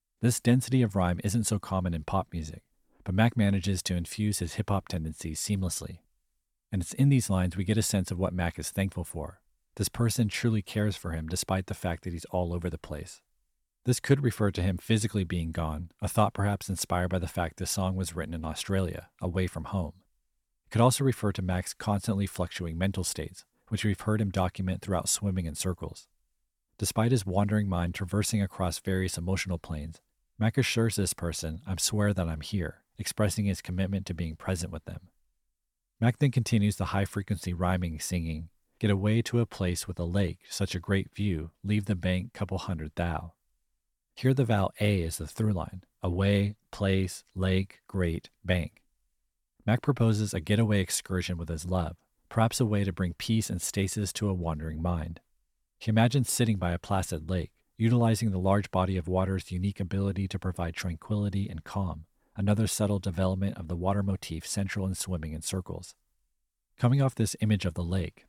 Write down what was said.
This density of rhyme isn't so common in pop music, but Mac manages to infuse his hip hop tendencies seamlessly. And it's in these lines we get a sense of what Mac is thankful for. This person truly cares for him despite the fact that he's all over the place. This could refer to him physically being gone, a thought perhaps inspired by the fact this song was written in Australia, away from home. It could also refer to Mac's constantly fluctuating mental states, which we've heard him document throughout swimming in circles. Despite his wandering mind traversing across various emotional planes, Mac assures this person, I swear that I'm here, expressing his commitment to being present with them. Mac then continues the high frequency rhyming, singing, Get away to a place with a lake, such a great view, leave the bank, couple hundred thou. Here the vowel A is the through line away, place, lake, great, bank. Mac proposes a getaway excursion with his love, perhaps a way to bring peace and stasis to a wandering mind. He imagines sitting by a placid lake, utilizing the large body of water's unique ability to provide tranquility and calm another subtle development of the water motif central in swimming in circles coming off this image of the lake